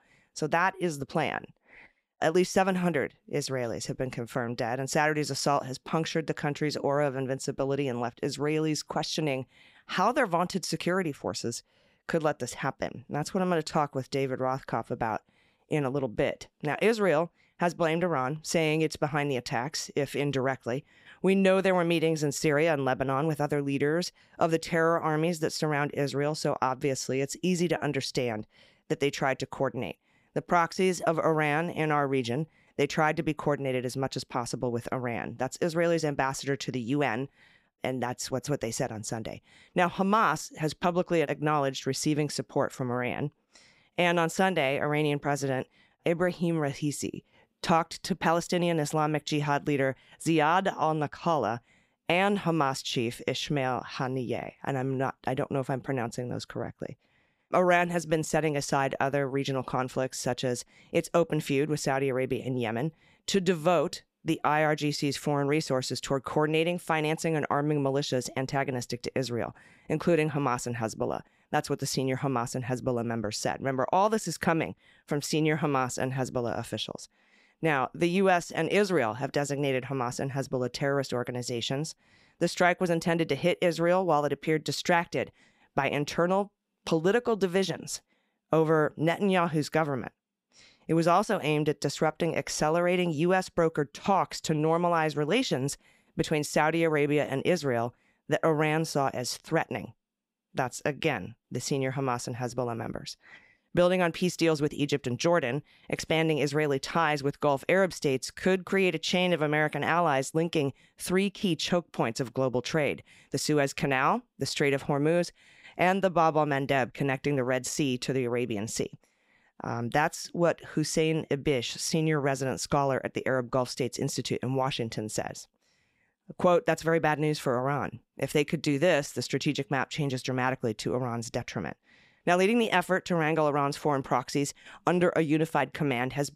So that is the plan. At least 700 Israelis have been confirmed dead and Saturday's assault has punctured the country's aura of invincibility and left Israelis questioning how their vaunted security forces could let this happen. And that's what I'm going to talk with David Rothkopf about in a little bit. Now Israel has blamed Iran saying it's behind the attacks if indirectly. We know there were meetings in Syria and Lebanon with other leaders of the terror armies that surround Israel, so obviously it's easy to understand that they tried to coordinate the proxies of iran in our region they tried to be coordinated as much as possible with iran that's Israelis ambassador to the un and that's what's what they said on sunday now hamas has publicly acknowledged receiving support from iran and on sunday iranian president ibrahim raisi talked to palestinian islamic jihad leader ziad al nakhala and hamas chief ismail haniyeh and i'm not i don't know if i'm pronouncing those correctly Iran has been setting aside other regional conflicts, such as its open feud with Saudi Arabia and Yemen, to devote the IRGC's foreign resources toward coordinating, financing, and arming militias antagonistic to Israel, including Hamas and Hezbollah. That's what the senior Hamas and Hezbollah members said. Remember, all this is coming from senior Hamas and Hezbollah officials. Now, the U.S. and Israel have designated Hamas and Hezbollah terrorist organizations. The strike was intended to hit Israel while it appeared distracted by internal. Political divisions over Netanyahu's government. It was also aimed at disrupting accelerating U.S. brokered talks to normalize relations between Saudi Arabia and Israel that Iran saw as threatening. That's again the senior Hamas and Hezbollah members. Building on peace deals with Egypt and Jordan, expanding Israeli ties with Gulf Arab states could create a chain of American allies linking three key choke points of global trade the Suez Canal, the Strait of Hormuz. And the Bab al Mandeb connecting the Red Sea to the Arabian Sea. Um, that's what Hussein Ibish, senior resident scholar at the Arab Gulf States Institute in Washington, says. Quote, that's very bad news for Iran. If they could do this, the strategic map changes dramatically to Iran's detriment. Now, leading the effort to wrangle Iran's foreign proxies under a unified command has